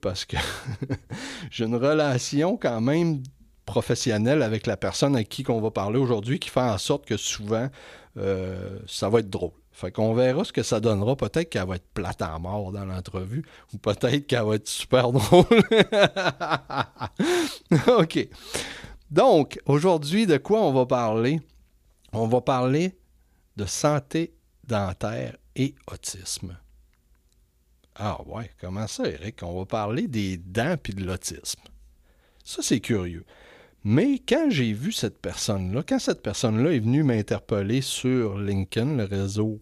parce que j'ai une relation quand même professionnelle avec la personne à qui qu'on va parler aujourd'hui qui fait en sorte que souvent, euh, ça va être drôle. Fait qu'on verra ce que ça donnera. Peut-être qu'elle va être plate en mort dans l'entrevue ou peut-être qu'elle va être super drôle. OK. Donc, aujourd'hui, de quoi on va parler? On va parler de santé dentaire et autisme. Ah, ouais, comment ça, Eric? On va parler des dents et de l'autisme. Ça, c'est curieux. Mais quand j'ai vu cette personne-là, quand cette personne-là est venue m'interpeller sur LinkedIn, le réseau